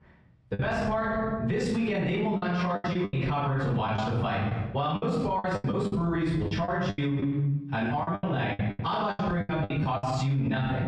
The best part this weekend, they will not charge you a cover to watch the fight. While most bars and most breweries will charge you an arm and a leg, Odd Logic Brewing Company costs you nothing.